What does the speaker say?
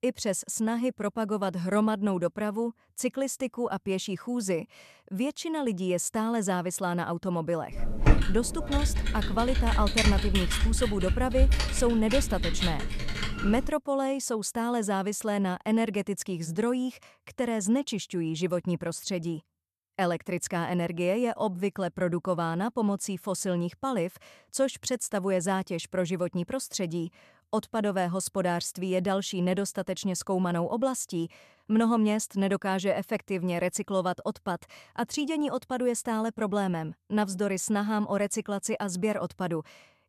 I přes snahy propagovat hromadnou dopravu, cyklistiku a pěší chůzy, většina lidí je stále závislá na automobilech. Dostupnost a kvalita alternativních způsobů dopravy jsou nedostatečné. Metropole jsou stále závislé na energetických zdrojích, které znečišťují životní prostředí. Elektrická energie je obvykle produkována pomocí fosilních paliv, což představuje zátěž pro životní prostředí. Odpadové hospodářství je další nedostatečně zkoumanou oblastí. Mnoho měst nedokáže efektivně recyklovat odpad a třídění odpadu je stále problémem, navzdory snahám o recyklaci a sběr odpadu.